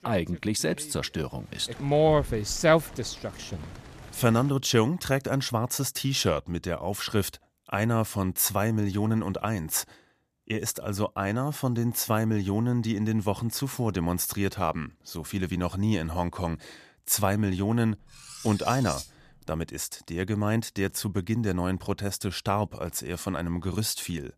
eigentlich Selbstzerstörung ist. Fernando Chung trägt ein schwarzes T-Shirt mit der Aufschrift Einer von zwei Millionen und eins. Er ist also einer von den zwei Millionen, die in den Wochen zuvor demonstriert haben, so viele wie noch nie in Hongkong, zwei Millionen und einer. Damit ist der gemeint, der zu Beginn der neuen Proteste starb, als er von einem Gerüst fiel.